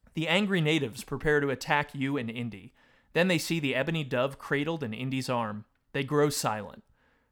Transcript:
The angry natives prepare to attack you and Indy. Then they see the ebony dove cradled in Indy's arm. They grow silent.